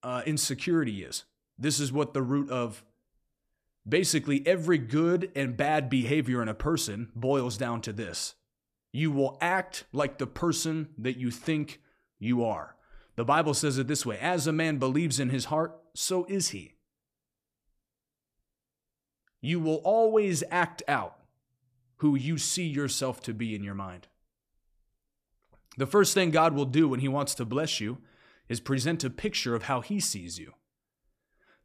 uh, insecurity is. This is what the root of Basically, every good and bad behavior in a person boils down to this. You will act like the person that you think you are. The Bible says it this way As a man believes in his heart, so is he. You will always act out who you see yourself to be in your mind. The first thing God will do when He wants to bless you is present a picture of how He sees you.